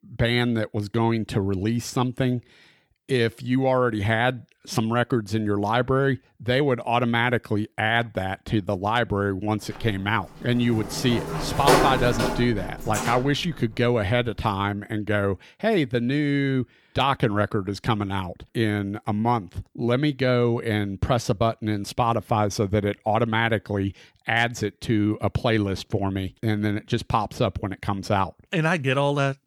band that was going to release something, if you already had. Some records in your library, they would automatically add that to the library once it came out and you would see it. Spotify doesn't do that. Like, I wish you could go ahead of time and go, Hey, the new docking record is coming out in a month. Let me go and press a button in Spotify so that it automatically adds it to a playlist for me. And then it just pops up when it comes out. And I get all that.